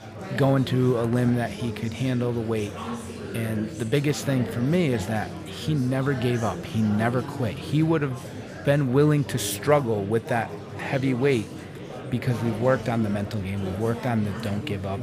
going to a limb that he could handle the weight. And the biggest thing for me is that he never gave up. He never quit. He would have been willing to struggle with that heavy weight because we've worked on the mental game. We've worked on the don't give up,